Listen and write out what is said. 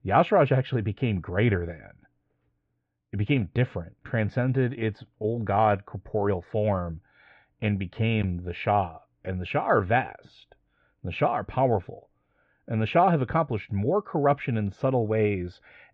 Yasraj actually became greater than. It became different, transcended its old god corporeal form, and became the Shah. And the Shah are vast. And the Shah are powerful. And the Shah have accomplished more corruption in subtle ways